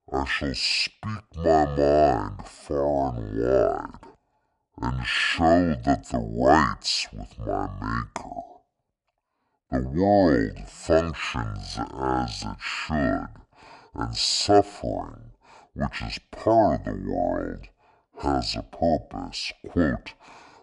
I shall speak my mind far and wide and show that the rights with my Maker. The world functions as it should, and suffering, which is part of the world, has a purpose. Quote